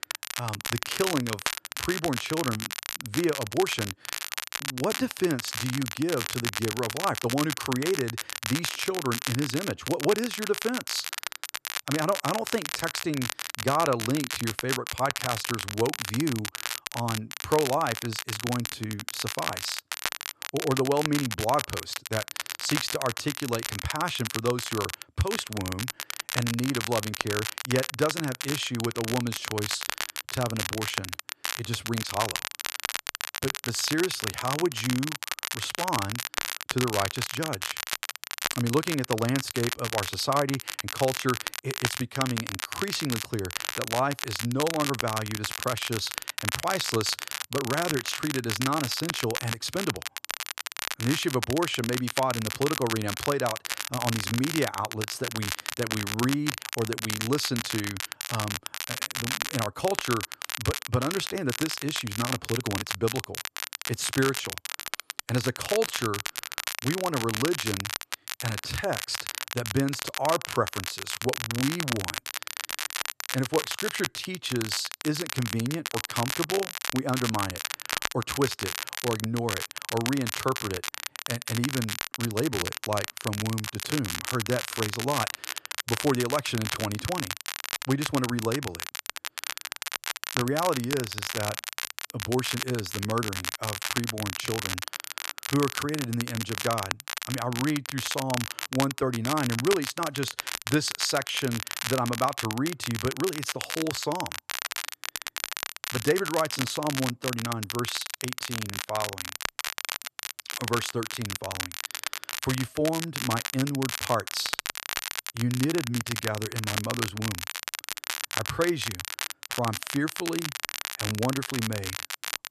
um, the killing of preborn children via abortion, what defense do you give to the giver of life, the one who created these children in his image? What, what is your defense? I mean, I don't, I don't think texting God a link to your favorite podcaster's woke view on pro-life is, is going to suffice, or, or the well-meaning blog post that seeks to articulate compassion for those who are post-womb and in need of loving care, yet doesn't have issue with a woman's choice to have an abortion. It just rings hollow. But, but seriously, how would you respond to the righteous judge? I mean, looking at the landscape of our society and culture, it, it's becoming increasingly clear that life is no longer valued as precious and priceless, but rather it's treated as non-essential and expendable. And The issue of abortion may be fought in the political arena and played out uh, on these media outlets that we that we read or that we listen to um, in our culture, but but understand that this issue is not a political one; it's biblical, it's spiritual, and as a culture, we want a religion and a text that bends to our preferences what we want and if what scripture teaches isn't convenient or comfortable we undermine it or twist it or ignore it or reinterpret it and, and even relabel it like from womb to tomb heard that phrase a lot before the election in 2020 we just want to relabel it the reality is is that abortion is the murdering of preborn children who are created in the image of god I mean, I read through Psalm 139, and really it's not just this section that I'm about to read to you, but really it's the whole Psalm. But David writes in Psalm 139, verse 18 and following, or verse 13 and following For you formed my inward parts, you knitted me together in my mother's womb. I praise you, for I'm fearfully and wonderfully made.